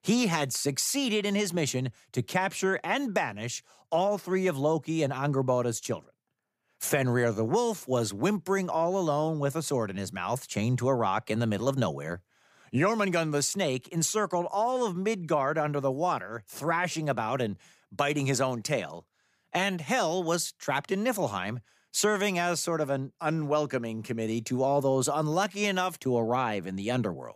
he had succeeded in his mission to capture and banish all three of Loki and Angerboda's children. Fenrir the wolf was whimpering all alone with a sword in his mouth, chained to a rock in the middle of nowhere. Jormungandr the snake encircled all of Midgard under the water, thrashing about and biting his own tail. And Hel was trapped in Niflheim, serving as sort of an unwelcoming committee to all those unlucky enough to arrive in the